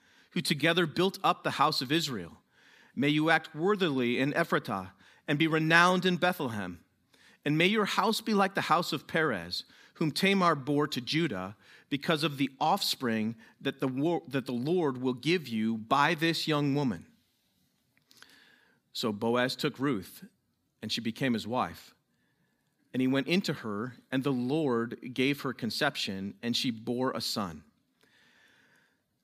who together built up the house of Israel. May you act worthily in Ephrathah and be renowned in Bethlehem. And may your house be like the house of Perez. Whom Tamar bore to Judah because of the offspring that the, that the Lord will give you by this young woman. So Boaz took Ruth, and she became his wife. And he went into her, and the Lord gave her conception, and she bore a son.